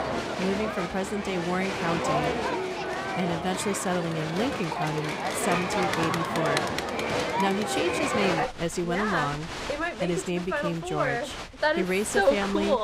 moving from present-day Warren County and eventually settling in Lincoln County in 1784. Now he changed his name as he went along and his name became George. He raised a family